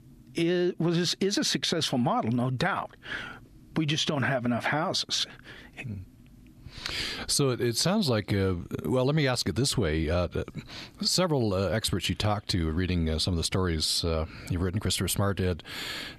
It was is a successful model, no doubt. We just don't have enough houses. So it, it sounds like, uh, well, let me ask it this way. Uh, several uh, experts you talked to reading uh, some of the stories uh, you've written, Christopher Smart did, uh,